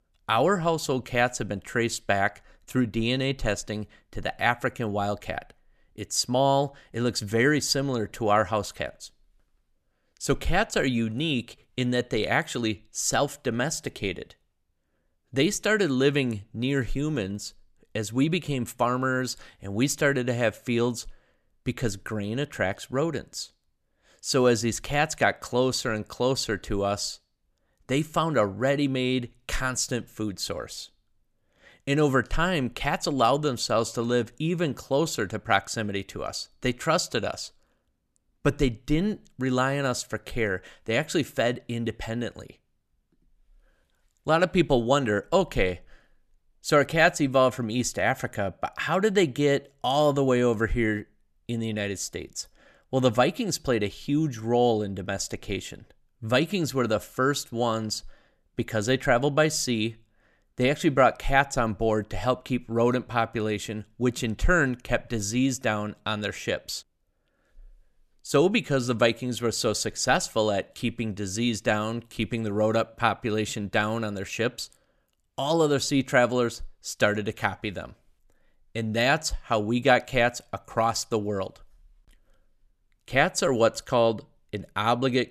Our household cats have been traced back through DNA testing to the African wildcat. It's small, it looks very similar to our house cats. So, cats are unique in that they actually self domesticated. They started living near humans as we became farmers and we started to have fields because grain attracts rodents. So, as these cats got closer and closer to us, they found a ready made, constant food source. And over time, cats allowed themselves to live even closer to proximity to us. They trusted us. But they didn't rely on us for care, they actually fed independently. A lot of people wonder okay, so our cats evolved from East Africa, but how did they get all the way over here in the United States? Well, the Vikings played a huge role in domestication. Vikings were the first ones because they traveled by sea. They actually brought cats on board to help keep rodent population, which in turn kept disease down on their ships. So, because the Vikings were so successful at keeping disease down, keeping the rodent population down on their ships, all other sea travelers started to copy them. And that's how we got cats across the world. Cats are what's called an